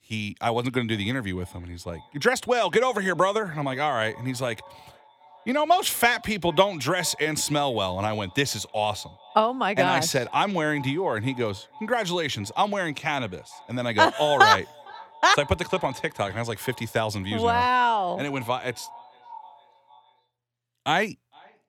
he, I wasn't going to do the interview with him. And he's like, You dressed well. Get over here, brother. And I'm like, All right. And he's like, You know, most fat people don't dress and smell well. And I went, This is awesome. Oh, my God. And I said, I'm wearing Dior. And he goes, Congratulations. I'm wearing cannabis. And then I go, All right. So I put the clip on TikTok and it was like 50,000 views. Wow. Now. And it went vi- it's I